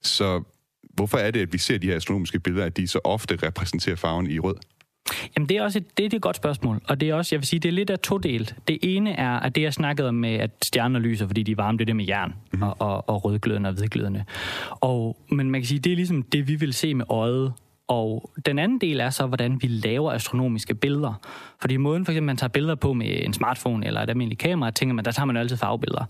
Så hvorfor er det, at vi ser de her astronomiske billeder, at de så ofte repræsenterer farven i rød? Jamen, det er også et, det er et godt spørgsmål. Og det er også, jeg vil sige, det er lidt af to delt. Det ene er, at det, jeg snakkede om med, at stjerner lyser, fordi de er varme, det er det med jern og, rødglødende og, og, og hvidglødende. Og, men man kan sige, det er ligesom det, vi vil se med øjet. Og den anden del er så, hvordan vi laver astronomiske billeder. Fordi måden, for eksempel, man tager billeder på med en smartphone eller et almindeligt kamera, tænker man, der tager man altid farvebilleder.